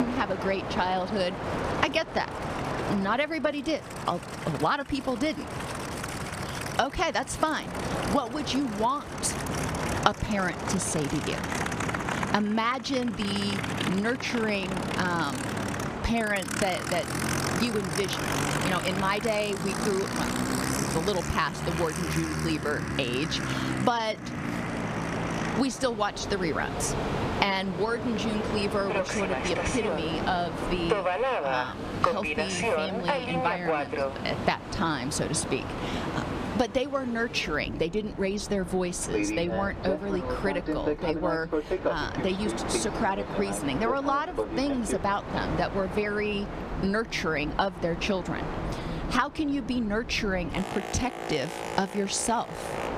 have a great childhood, I get that. Not everybody did. A, a lot of people didn't. Okay, that's fine. What would you want a parent to say to you? Imagine the nurturing, um, Parent that that you envision, you know. In my day, we grew well. It was a little past the Warden June Cleaver age, but we still watched the reruns, and Warden June Cleaver were sort of the epitome of the um, healthy family environment at that time, so to speak. Uh, but they were nurturing. They didn't raise their voices. They weren't overly critical. They were—they uh, used Socratic reasoning. There were a lot of things about them that were very nurturing of their children. How can you be nurturing and protective of yourself?